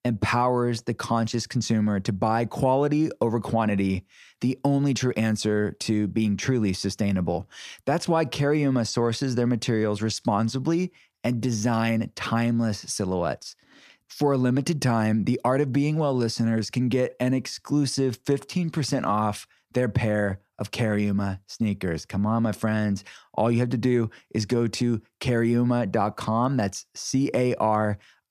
empowers the conscious consumer to buy quality over quantity the only true answer to being truly sustainable that's why kariuma sources their materials responsibly and design timeless silhouettes for a limited time the art of being well listeners can get an exclusive 15% off their pair of Cariuma sneakers. Come on, my friends. All you have to do is go to kariuma.com. That's